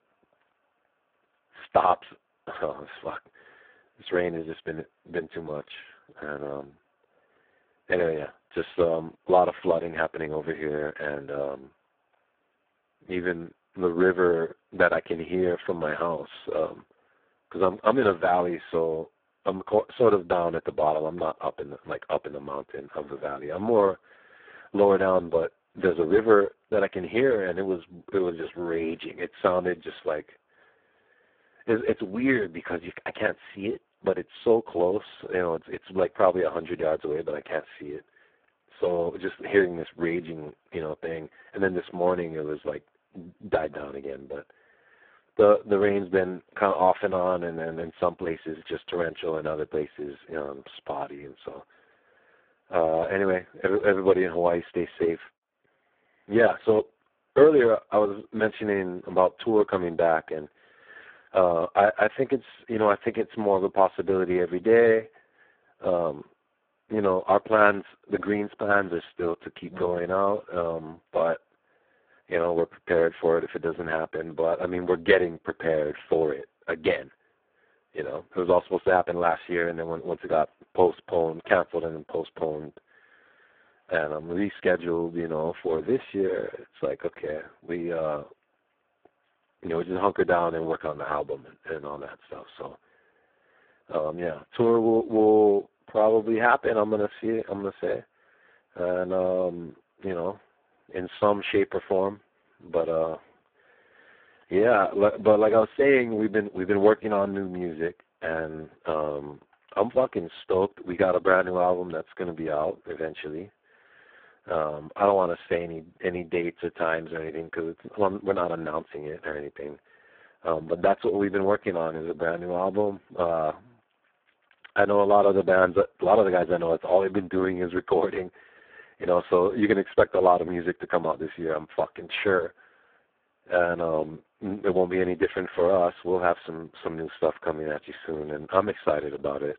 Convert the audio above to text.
stops oh this fuck this rain has just been been too much and um anyway yeah just um a lot of flooding happening over here and um even the river that I can hear from my house, um, cause I'm I'm in a valley, so I'm co- sort of down at the bottom. I'm not up in the, like up in the mountain of the valley. I'm more lower down, but there's a river that I can hear, and it was it was just raging. It sounded just like it's, it's weird because you, I can't see it, but it's so close. You know, it's it's like probably hundred yards away, but I can't see it so just hearing this raging you know thing and then this morning it was like died down again but the the rain's been kind of off and on and then in some places just torrential and other places um you know, spotty and so uh anyway every, everybody in hawaii stay safe yeah so earlier i was mentioning about tour coming back and uh i i think it's you know i think it's more of a possibility every day um you know our plans the greens plans are still to keep going out um, but you know we're prepared for it if it doesn't happen but i mean we're getting prepared for it again you know it was all supposed to happen last year and then when, once it got postponed canceled and then postponed and i um, rescheduled you know for this year it's like okay we uh you know we just hunker down and work on the album and, and all that stuff so um yeah tour will will probably happen. I'm going to see it. I'm going to say and um, you know, in some shape or form, but uh yeah, li- but like I was saying, we've been we've been working on new music and um I'm fucking stoked. We got a brand new album that's going to be out eventually. Um I don't want to say any any dates or times or anything because it's we're not announcing it or anything. Um but that's what we've been working on is a brand new album. Uh i know a lot of the bands a lot of the guys i know that's all they've been doing is recording you know so you can expect a lot of music to come out this year i'm fucking sure and um, it won't be any different for us we'll have some some new stuff coming at you soon and i'm excited about